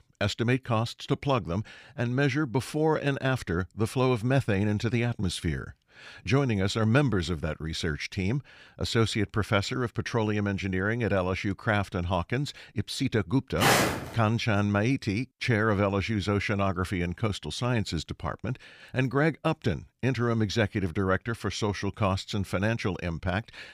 estimate costs to plug them and measure before and after the flow of methane into the atmosphere joining us are members of that research team associate professor of petroleum engineering at lsu craft and hawkins ipsita gupta Kanchan Maiti, Chair of LSU's Oceanography and Coastal Sciences Department, and Greg Upton, Interim Executive Director for Social Costs and Financial Impact,